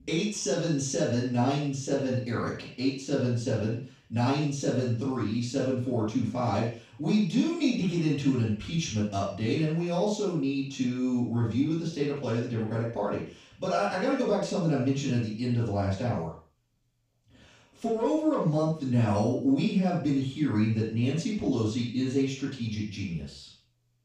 87797 Eric 877. 973 7425. We do need to get into an impeachment update, and we also need to review the state of play of the Democratic Party. But I, I got to go back to something I mentioned at the end of the last hour. For over a month now, we have been hearing that Nancy Pelosi is a strategic genius.